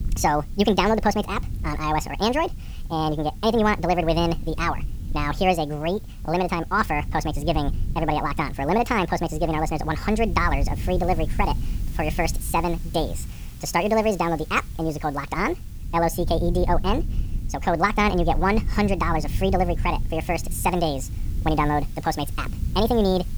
so, you can download the Postmates app on iOS or Android, and you can get anything you want delivered within the hour. Now, here is a great limited time offer Postmates is giving everybody at Locked On. For a limited time, Postmates is giving our listeners $100 of free delivery credit for your first seven days. To start your deliveries, download the app and use the code LOCKEDON, L O C K E D O N. So, code locked on, and you get $100 of free delivery credit for your first seven days when you download the Postmates app. Anything you need,